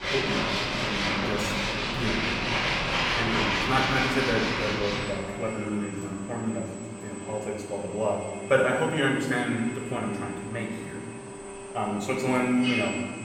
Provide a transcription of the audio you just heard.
potent than just you know, Hand grenades. Not not to say that the that, that, that weaponry is not important. That's you know politics, blah blah blah. But I hope you understand the point I'm trying to make here. Um, Switzerland. You know,